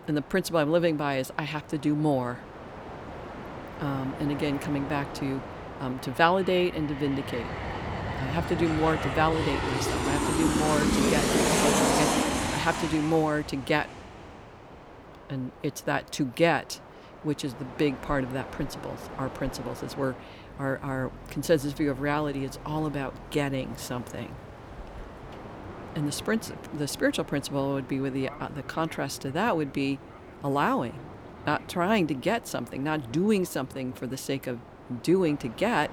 And the principle I'm living by is I have to do more. Um, and again, coming back to, um, to validate and to vindicate, I have to do more to validate myself. I have to do more to get the exposure. I get, I have to do more to get and it's that to get which is the big part of that principles our principles is where our, our consensus view of reality it's all about getting something and the, sprinci- the spiritual principle would be with the, uh, the contrast to that would be allowing not trying to get something not doing something for the sake of doing to get